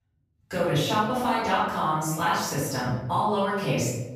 Go to shopify.com/system, all lowercase,